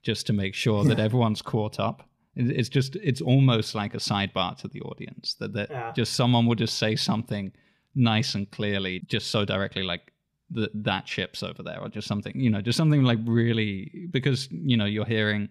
just to make sure yeah. that everyone's caught up. It's just—it's almost like a sidebar to the audience that that yeah. just someone would just say something nice and clearly, just so directly, like that that ships over there, or just something—you know—just something like really, because you know you're hearing,